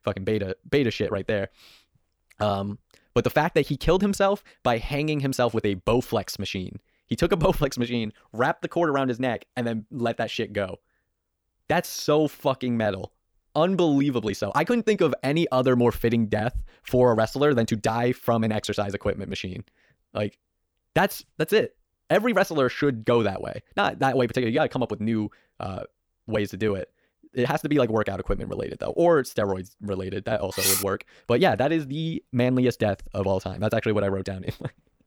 fucking beta beta shit right there. Um but the fact that he killed himself by hanging himself with a bowflex machine he took a bowflex machine wrapped the cord around his neck and then let that shit go that's so fucking metal unbelievably so i couldn't think of any other more fitting death for a wrestler than to die from an exercise equipment machine like that's that's it Every wrestler should go that way, not that way. Particularly, you gotta come up with new uh, ways to do it. It has to be like workout equipment related, though, or steroids related. That also would work. But yeah, that is the manliest death of all time. That's actually what I wrote down in my,